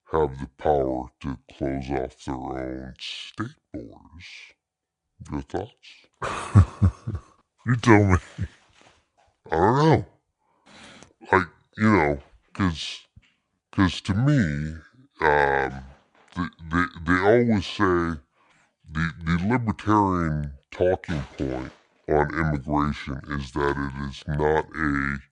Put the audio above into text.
have the power to close off their own state borders? Your thoughts? You tell me i don't know like you know because because to me um the, they, they always say the the libertarian talking point on immigration is that it is not a